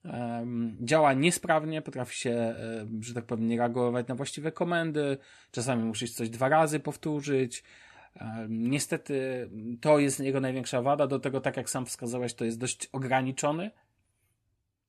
Działa niesprawnie, potrafi się, że tak powiem, nie reagować na właściwe komendy, czasami musisz coś dwa razy powtórzyć. Niestety, to jest jego największa wada. Do tego, tak jak sam wskazałeś, to jest dość ograniczony